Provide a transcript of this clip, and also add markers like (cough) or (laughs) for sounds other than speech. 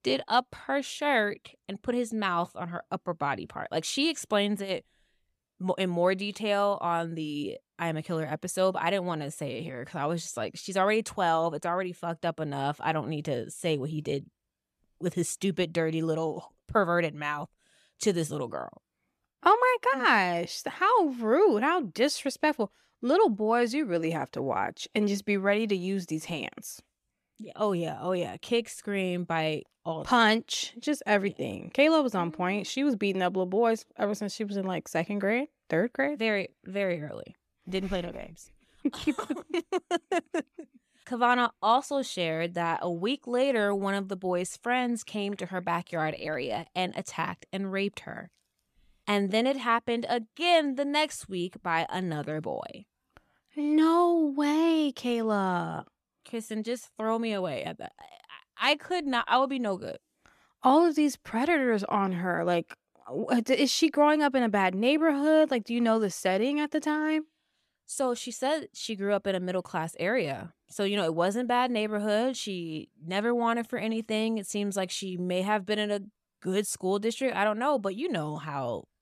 up her shirt, and put his mouth on her upper body part. Like she explains it m- in more detail on the I Am a Killer episode, but I didn't want to say it here because I was just like, she's already 12. It's already fucked up enough. I don't need to say what he did with his stupid, dirty little perverted mouth to this little girl. Oh my gosh. How rude. How disrespectful. Little boys, you really have to watch and just be ready to use these hands. Yeah. Oh yeah, oh yeah. Kick, scream, bite, punch, just everything. Kayla was on point. She was beating up little boys ever since she was in like second grade, third grade. Very, very early. Didn't play no games. (laughs) (laughs) Kavana also shared that a week later one of the boys' friends came to her backyard area and attacked and raped her. And then it happened again the next week by another boy. No way, Kayla kiss and just throw me away. I could not I would be no good. All of these predators on her. Like is she growing up in a bad neighborhood? Like do you know the setting at the time? So she said she grew up in a middle class area. So you know it wasn't bad neighborhood. She never wanted for anything. It seems like she may have been in a good school district. I don't know, but you know how